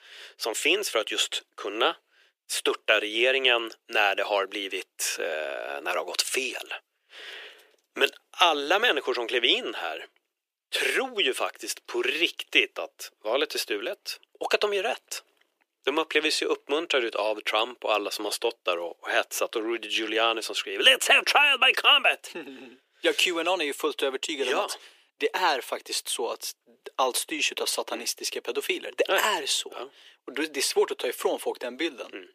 som finns för att just kunna störta regeringen när det har, blivit, när det har gått fel. Men alla människor som klev in här, tror ju faktiskt på riktigt att valet är stulet och att de är rätt. De upplevs sig uppmuntrade av Trump och alla som har stått där och hetsat och Rudy Giuliani som skriver “Let's have trial by combat”. Ja, QAnon är ju fullt övertygad ja. om att det är faktiskt så att allt styrs av satanistiska pedofiler. Det Nej. är så. Ja. Och är Det är svårt att ta ifrån folk den bilden.